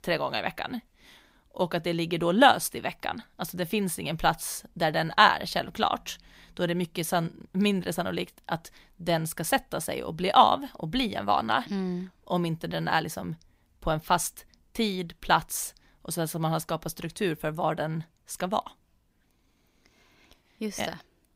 tre gånger i veckan, och att det ligger då löst i veckan, alltså det finns ingen plats där den är självklart, då är det mycket san- mindre sannolikt att den ska sätta sig och bli av och bli en vana, mm. om inte den är liksom på en fast tid, plats och sen så att man har skapat struktur för var den ska vara. Just det.